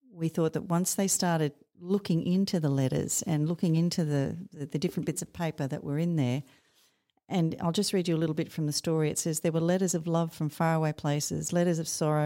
we thought that once they started. Looking into the letters and looking into the, the, the different bits of paper that were in there. And I'll just read you a little bit from the story. It says, There were letters of love from faraway places, letters of sorrow,